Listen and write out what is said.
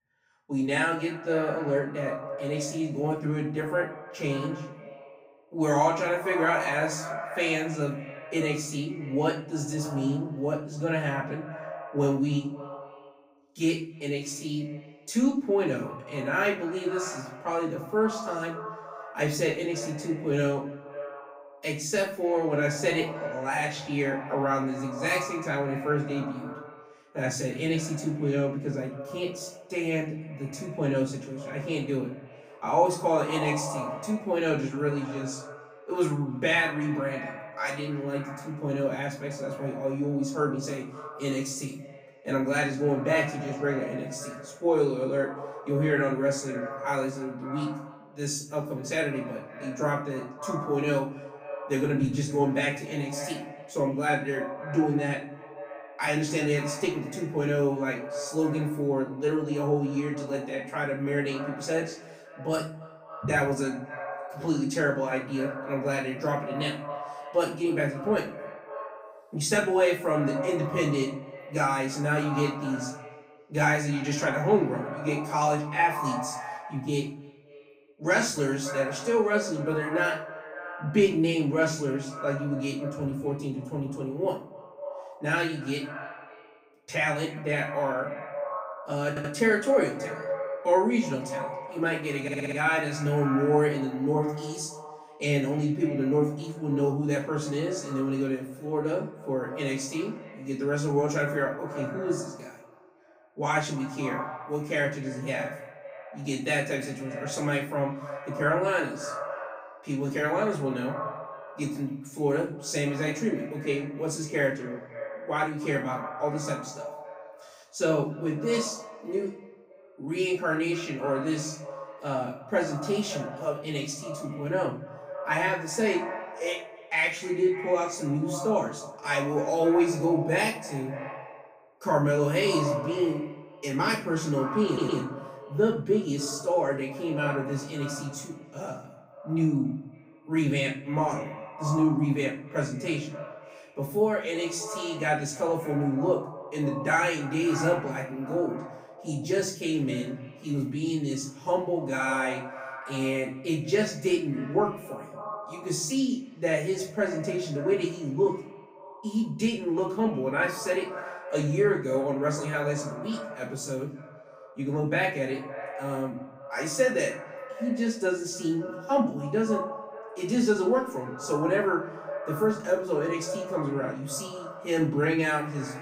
We now get the alert that NXT is going through a different change. We're all trying to figure out, as fans of NXT, what does this mean? What is going to happen when we get NXT 2.0? And I believe this is probably the first time I've said NXT 2.0, except for when I said it last year around this exact same time when it first debuted. That I said NXT 2.0 because I can't stand the 2.0 situation. I can't do it. I always call it NXT. The 2.0 just really just it was bad rebranding. I didn't like the 2.0 aspect. So that's why all you always heard me say NXT. And I'm glad it's going back to just regular NXT. Spoiler alert. You'll hear it on the wrestling highlights of the week this upcoming Saturday, but they dropped the 2.0. They're gonna be just going back to NXT. So I'm glad they're doing that i understand they had to stick with the 2.0 like slogan for literally a whole year to let that try to marinate in people's heads but that was a completely terrible idea and i'm glad they're dropping it now but getting back to the point you step away from the independent guys and now you get these guys that you're just trying to homegrown you get college athletes you get wrestlers that are still wrestlers but they're not big name wrestlers like you would get in 2014 to 2021 now you get talent that are uh, territorial talent or regional talent. You might get a guy that's known more in the Northeast, and only the people in the Northeast will know who that person is. And then when they go to Florida for NXT, you get the rest of the world trying to figure out, okay, who is this guy? Why should we care? What character does he have? You get that type of situation, or somebody from the Carolinas. People in Carolinas will know. Gets in Florida, same as I treatment. Okay, what's his character? why do we care about them all this type of stuff so with this new reincarnation or this uh presentation of nxt 2.0 i have to say it actually did pull out some new stars i will always go back to carmelo hayes being in my personal opinion the biggest star that came out of this nxt two, uh new revamp model this new revamp presentation before NXT got this colorful new look in the dying days of black and gold, he just came in. He was being this humble guy, and it just didn't work for him. You could see that his presentation, the way that he looked, he didn't look humble. And I said it a year ago on Wrestling Highlights of the Week episode. You can look back at it. Um, I said that he just doesn't seem humble. He doesn't... It just doesn't work for him. So whatever... The first episode of NXT comes around. You see him bring out his